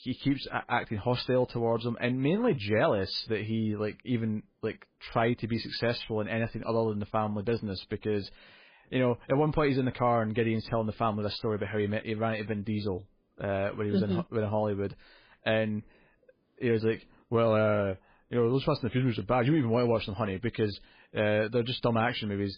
he keeps acting hostile towards them, and mainly jealous that he like even like tried to be successful in anything other than the family business. Because, you know, at one point he's in the car and Gideon's telling the family this story about how he met he ran into Vin Diesel uh, when he was mm-hmm. in in Hollywood, and he was like, well, uh you know, those Fast and the movies are bad. You don't even want to watch them, honey? Because uh they're just dumb action movies.